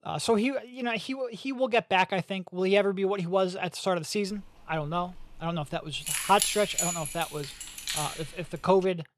uh, so he, you know, he w- he will get back. I think. Will he ever be what he was at the start of the season? I don't know. I don't know if that was just a hot stretch. I don't know if that was uh, if, if the COVID